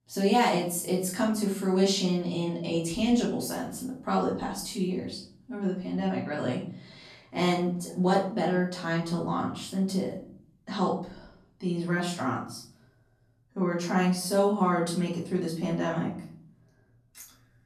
so, yeah, it's, it's come to fruition in a tangible sense in the, probably the past two years over the pandemic, really. And what better time to launch than to help these restaurants who are trying so hard to make it through this pandemic